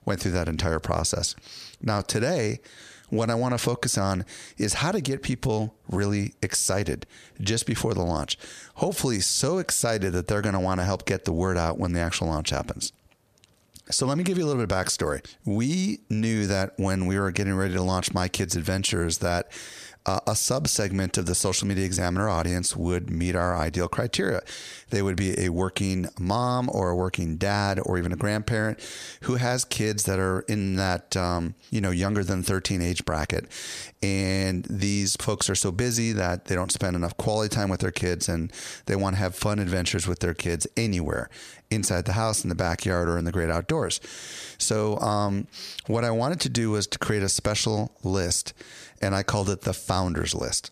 went through that entire process. Now, today, what i want to focus on is how to get people really excited just before the launch hopefully so excited that they're going to want to help get the word out when the actual launch happens so let me give you a little bit of backstory we knew that when we were getting ready to launch my kids adventures that a subsegment of the social media examiner audience would meet our ideal criteria they would be a working mom or a working dad or even a grandparent who has kids that are in that um, you know younger than thirteen age bracket, and these folks are so busy that they don't spend enough quality time with their kids, and they want to have fun adventures with their kids anywhere, inside the house, in the backyard, or in the great outdoors. So, um, what I wanted to do was to create a special list, and I called it the Founders List,